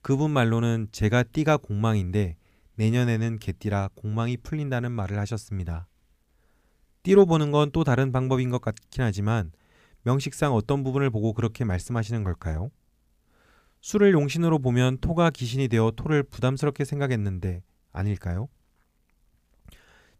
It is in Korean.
그분 말로는 제가 띠가 공망인데 내년에는 개띠라 공망이 풀린다는 말을 하셨습니다. 띠로 보는 건또 다른 방법인 것 같긴 하지만, 명식상 어떤 부분을 보고 그렇게 말씀하시는 걸까요? 술을 용신으로 보면 토가 귀신이 되어 토를 부담스럽게 생각했는데 아닐까요?